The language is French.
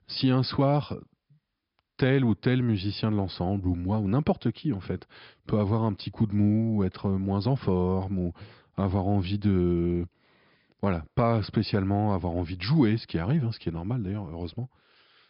si un soir, tel ou tel musicien de l'ensemble, ou moi, ou n'importe qui, en fait, peut avoir un petit coup de mou, ou être moins en forme, ou avoir envie de. Voilà, pas spécialement avoir envie de jouer, ce qui arrive, hein, ce qui est normal d'ailleurs, heureusement. Euh,